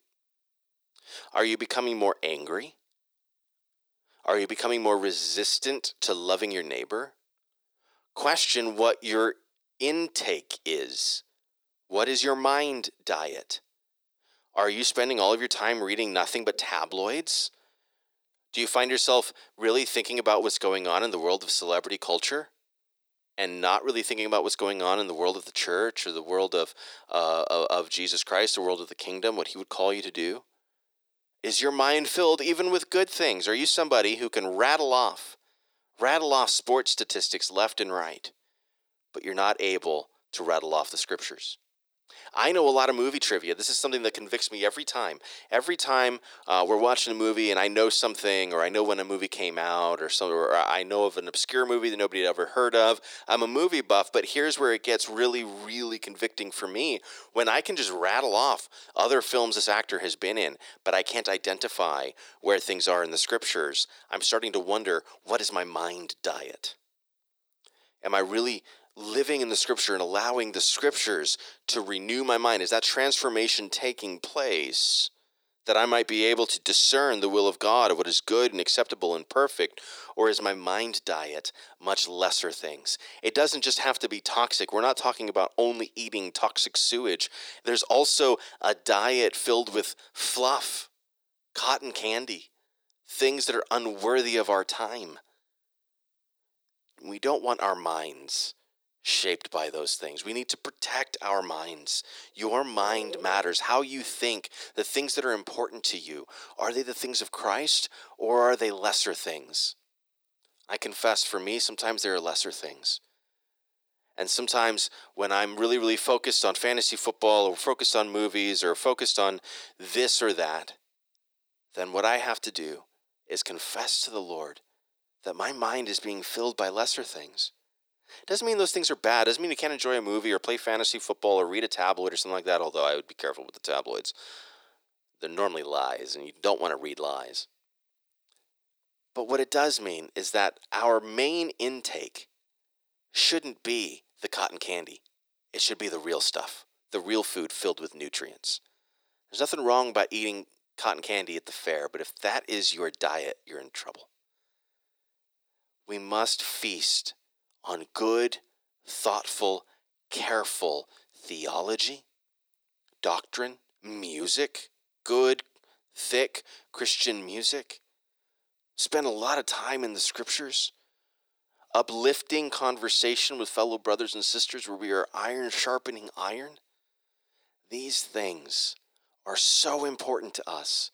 Are you becoming more angry? Are you becoming more resistant to loving your neighbor? Question what your intake is. What is your mind diet? Are you spending all of your time reading nothing but tabloids? do you find yourself really thinking about what's going on in the world of celebrity culture and not really thinking about what's going on in the world of the church or the world of, uh, of jesus christ the world of the kingdom what he would call you to do is your mind filled even with good things are you somebody who can rattle off rattle off sports statistics left and right but you're not able to rattle off the scriptures I know a lot of movie trivia. This is something that convicts me every time. Every time uh, we're watching a movie and I know something, or I know when a movie came out, or, some, or I know of an obscure movie that nobody had ever heard of, I'm a movie buff. But here's where it gets really, really convicting for me when I can just rattle off other films this actor has been in, but I can't identify where things are in the scriptures. I'm starting to wonder what is my mind diet? Am I really. Living in the scripture and allowing the scriptures to renew my mind? Is that transformation taking place that I might be able to discern the will of God of what is good and acceptable and perfect? Or is my mind diet much lesser things? It doesn't just have to be toxic. We're not talking about only eating toxic sewage. There's also a diet filled with fluff, cotton candy, things that are unworthy of our time. We don't want our minds. Shaped by those things. We need to protect our minds. Your mind matters. How you think, the things that are important to you, are they the things of Christ or are they lesser things? I confess for me, sometimes there are lesser things. And sometimes when I'm really, really focused on fantasy football or focused on movies or focused on this or that, then what I have to do is confess to the Lord that my mind is being filled by lesser things doesn't mean those things are bad doesn't mean you can't enjoy a movie or play fantasy football or read a tabloid or something like that although i would be careful with the tabloids they're normally lies and you don't want to read lies but what it does mean is that our main intake shouldn't be the cotton candy it should be the real stuff the real food filled with nutrients there's nothing wrong about eating cotton candy at the fair but if that is your diet you're in trouble we must feast on good, thoughtful, careful theology, doctrine, music, good, thick Christian music. Spend a lot of time in the scriptures, uplifting conversation with fellow brothers and sisters where we are iron sharpening iron. These things are so important to us